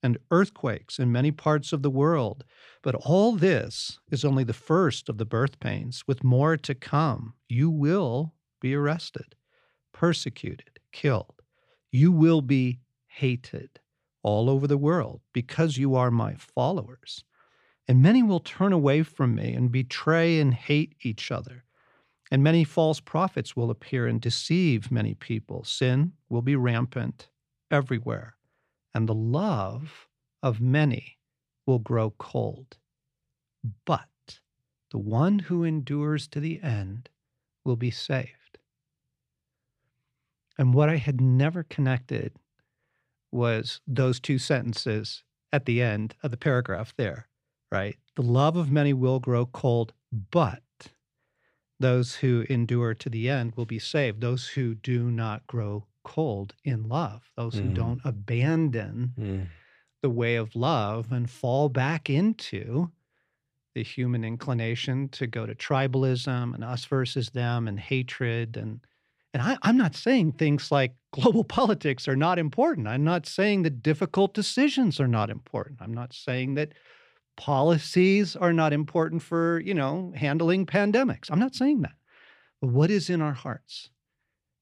and earthquakes in many parts of the world. But all this is only the first of the birth pains, with more to come. You will be arrested persecuted killed you will be hated all over the world because you are my followers and many will turn away from me and betray and hate each other and many false prophets will appear and deceive many people sin will be rampant everywhere and the love of many will grow cold but the one who endures to the end will be saved and what i had never connected was those two sentences at the end of the paragraph there right the love of many will grow cold but those who endure to the end will be saved those who do not grow cold in love those who mm-hmm. don't abandon mm. the way of love and fall back into the human inclination to go to tribalism and us versus them and hatred and and I, I'm not saying things like global politics are not important. I'm not saying that difficult decisions are not important. I'm not saying that policies are not important for, you know, handling pandemics. I'm not saying that. But what is in our hearts?